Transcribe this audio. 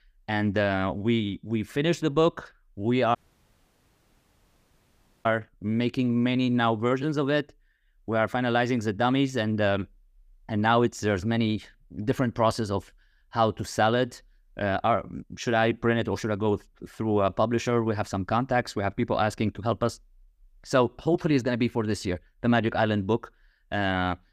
and uh, we we finished the book. We are making many now versions of it. We are finalizing the dummies, and um, and now it's there's many different process of how to sell it. Uh, are, should I print it or should I go th- through a publisher? We have some contacts, we have people asking to help us. So hopefully it's going to be for this year, the Magic Island book. Uh,